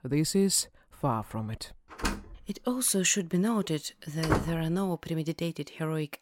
this is far from it. It also should be noted that there are no premeditated heroic